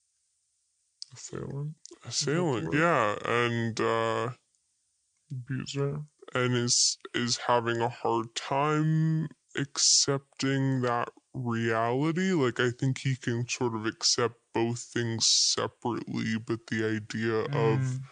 assailant assailant yeah and uh abuser and is is having a hard time accepting that reality like i think he can sort of accept both things separately but the idea mm-hmm. of